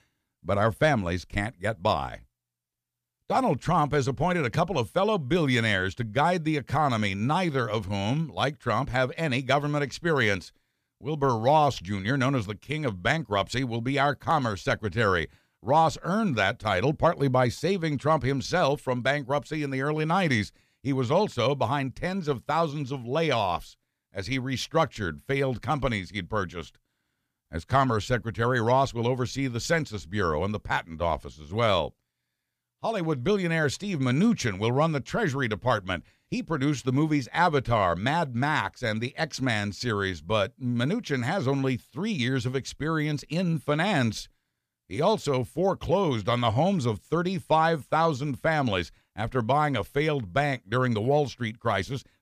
but our families can't get by. Donald Trump has appointed a couple of fellow billionaires to guide the economy, neither of whom, like Trump, have any government experience. Wilbur Ross Jr., known as the king of bankruptcy, will be our commerce secretary. Ross earned that title partly by saving Trump himself from bankruptcy in the early 90s. He was also behind tens of thousands of layoffs as he restructured failed companies he'd purchased. As commerce secretary, Ross will oversee the Census Bureau and the Patent Office as well. Hollywood billionaire Steve Mnuchin will run the Treasury Department. He produced the movies Avatar, Mad Max, and the X-Men series, but Mnuchin has only 3 years of experience in finance. He also foreclosed on the homes of 35,000 families after buying a failed bank during the Wall Street crisis,